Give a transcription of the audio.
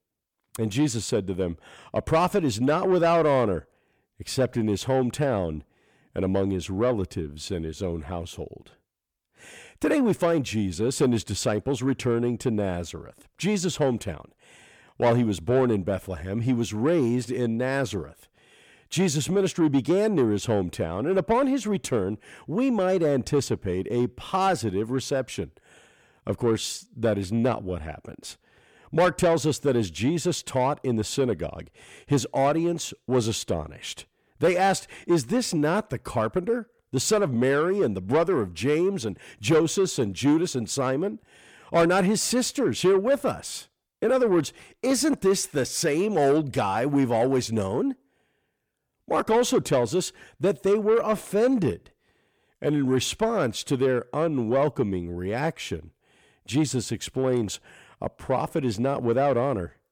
And Jesus said to them, A prophet is not without honor, except in his hometown and among his relatives in his own household. Today we find Jesus and his disciples returning to Nazareth, Jesus' hometown. While he was born in Bethlehem, he was raised in Nazareth. Jesus' ministry began near his hometown, and upon his return, we might anticipate a positive reception. Of course, that is not what happens. Mark tells us that as Jesus taught in the synagogue, his audience was astonished. They asked, Is this not the carpenter, the son of Mary, and the brother of James, and Joseph, and Judas, and Simon? Are not his sisters here with us? In other words, isn't this the same old guy we've always known? Mark also tells us that they were offended. And in response to their unwelcoming reaction, Jesus explains, a prophet is not without honor,